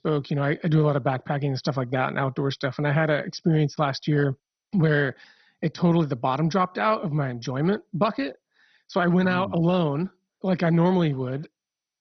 you know, I, I do a lot of backpacking and stuff like that, and outdoor stuff, and I had an experience last year where it totally the bottom dropped out of my enjoyment bucket. So I went mm-hmm. out alone like I normally would,